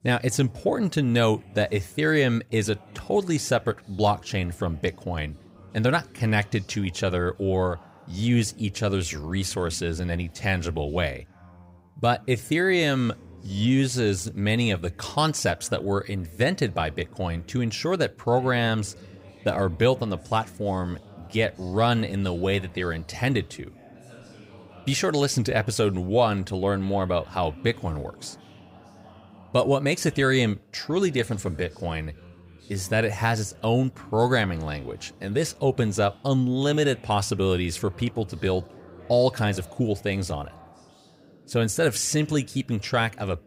Now, it's important to note that Ethereum is a totally separate blockchain from Bitcoin, and they're not connected to each other or use each other's resources in any tangible way. But Ethereum uses many of the concepts that were invented by Bitcoin to ensure that programs. That are built on the platform get run in the way that they're intended to. Be sure to listen to episode one to learn more about how Bitcoin works. But what makes Ethereum truly different from Bitcoin is that it has its own programming language, and this opens up unlimited possibilities for people to build all kinds of cool things on it. So instead of simply keeping track of